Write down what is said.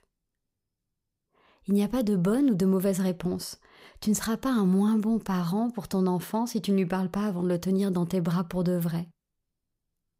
Il n'y a pas de bonne ou de mauvaise réponse. Tu ne seras pas un moins bon parent pour ton enfant si tu ne lui parles pas avant de le tenir dans tes bras pour de vrai.